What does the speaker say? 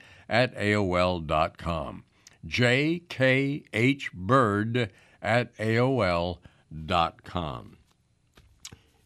at aol.com jkhbird at aol.com Com.